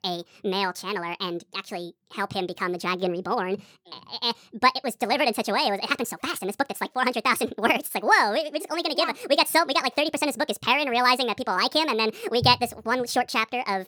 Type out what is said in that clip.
a male channeler and actually help him become the dragon reborn. But it was delivered in such a way; it was it happened so fast in this book that's like four hundred thousand words. It's like, whoa, we're just only gonna give. Yeah. A, we got so we got like thirty percent of this book is Perrin realizing that people like him, and then we get this one short chapter of